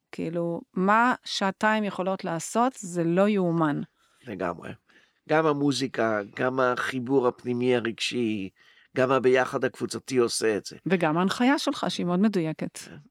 כאילו, מה שעתיים יכולות לעשות, זה לא יאומן. לגמרי. גם המוזיקה, גם החיבור הפנימי הרגשי, גם הביחד הקבוצתי עושה את זה. וגם ההנחיה שלך, שהיא מאוד מדויקת.